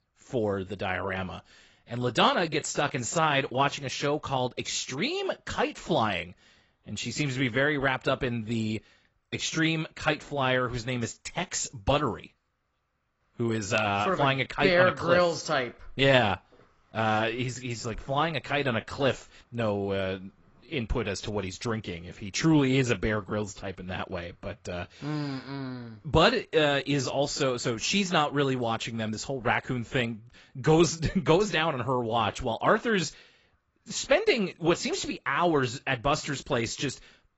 for the diorama. And Ladonna gets stuck inside watching a show called Extreme Kite Flying. And she seems to be very wrapped up in the Extreme Kite Flyer whose name is Tex Buttery. Who is uh sort of flying like a kite Bear on a cliff. type. Yeah. Uh he's he's like flying a kite on a cliff. No uh input as to what he's drinking if he truly is a bear grills type in that way but uh but uh, is also so she's not really watching them this whole raccoon thing goes goes down on her watch while Arthur's spending what seems to be hours at Buster's place just